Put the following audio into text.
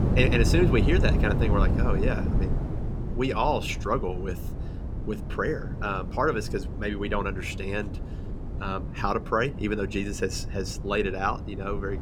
And, and as soon as we hear that kind of thing, we're like, oh, yeah, I mean, we all struggle with, with prayer, um, part of it is because maybe we don't understand um, how to pray, even though Jesus has has laid it out, you know, very